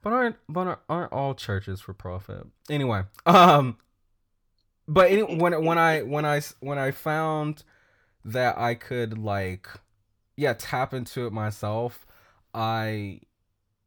but aren't but are, aren't all churches for profit anyway um but when when i when i when i found that i could like yeah tap into it myself i